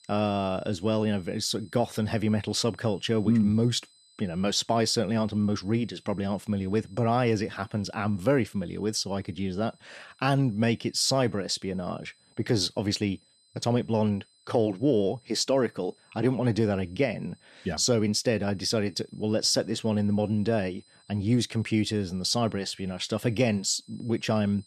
Uh, as well, you know, very sort of goth and heavy metal subculture, which mm. most, you know, most spies certainly aren't and most readers probably aren't familiar with, but I, as it happens, am very familiar with, so I could use that and make it cyber espionage because obviously Atomic Blonde, Cold War, historical, I didn't want to do that again. Yeah. So instead, I decided to, well, let's set this one in the modern day and use computers and the cyber espionage stuff against which I'm